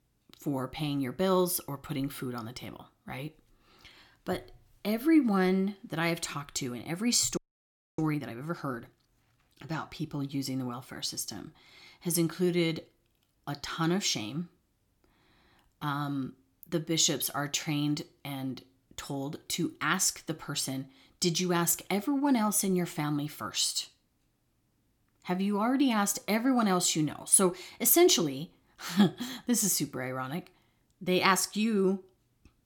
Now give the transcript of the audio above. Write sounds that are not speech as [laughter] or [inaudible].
for paying your bills or putting food on the table, right? But everyone that I have talked to and every story that I've ever heard. About people using the welfare system has included a ton of shame. Um, the bishops are trained and told to ask the person, Did you ask everyone else in your family first? Have you already asked everyone else you know? So essentially, [laughs] this is super ironic. They ask you